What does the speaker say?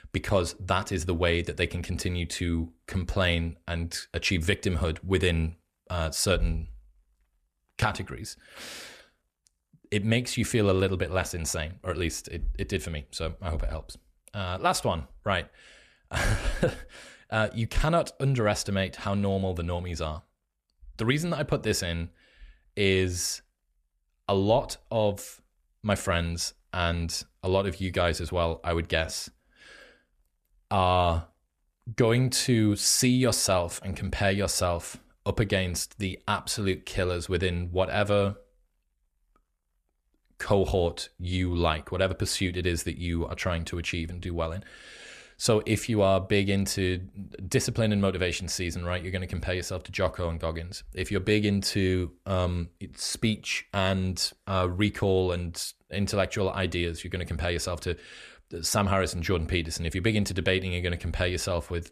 because that is the way that they can continue to complain and achieve victimhood within uh, certain categories. It makes you feel a little bit less insane, or at least it, it did for me. So I hope it helps. Uh, last one, right? uh, you cannot underestimate how normal the normies are. The reason that I put this in is a lot of my friends and a lot of you guys as well, I would guess, are going to see yourself and compare yourself up against the absolute killers within whatever. Cohort you like, whatever pursuit it is that you are trying to achieve and do well in. So, if you are big into discipline and motivation, season right, you're going to compare yourself to Jocko and Goggins. If you're big into um, speech and uh, recall and intellectual ideas, you're going to compare yourself to Sam Harris and Jordan Peterson. If you're big into debating, you're going to compare yourself with